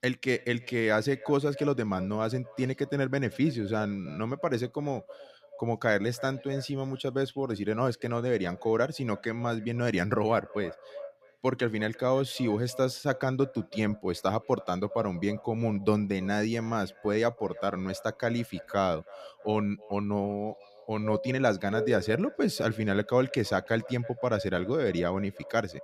el que, el que hace cosas que los demás no hacen tiene que tener beneficios. O sea, no me parece como, como caerles tanto encima muchas veces por decir, no, es que no deberían cobrar, sino que más bien no deberían robar, pues. Porque al fin y al cabo, si vos estás sacando tu tiempo, estás aportando para un bien común donde nadie más puede aportar, no está calificado, o, o no, o no tiene las ganas de hacerlo, pues al fin y al cabo, el que saca el tiempo para hacer algo debería bonificarse.